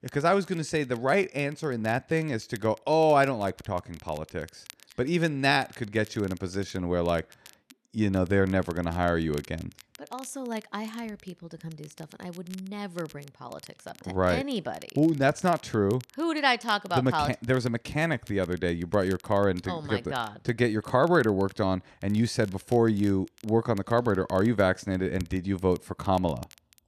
Cuz I was going to say the right answer in that thing is to go, "Oh, I don't like talking politics." But even that could get you in a position where like, you know, they're never going to hire you again. But also, like, I hire people to come do stuff, and I would never bring politics up to right. anybody. Ooh, that's not true. Who did I talk about the mecha- politics? There was a mechanic the other day. You brought your car in to, oh my to, get the, God. to get your carburetor worked on, and you said before you work on the carburetor, are you vaccinated, and did you vote for Kamala?